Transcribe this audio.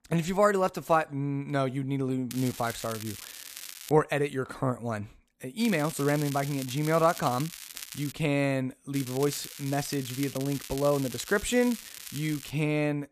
and if you've already left a five no you need a new five star review or edit your current one at email so ramblingviking at gmail.com you can leave a voice message via the link below in the description you can